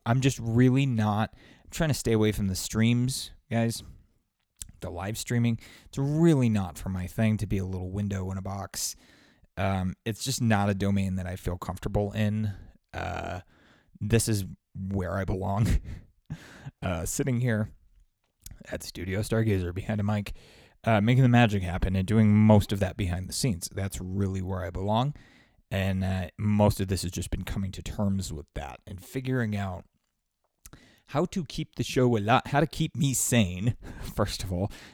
i'm just really not I'm trying to stay away from the streams guys the live streaming it's really not for my thing to be a little window in a box um it's just not a domain that i feel comfortable in uh this is where i belong uh sitting here at studio stargazer behind a mic uh, making the magic happen and doing most of that behind the scenes. That's really where I belong. And uh, most of this has just been coming to terms with that and figuring out how to keep the show alive, how to keep me sane, first of all,